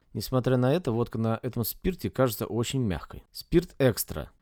Несмотря на это, водка на этом спирте кажется очень мягкой. Спирт экстра,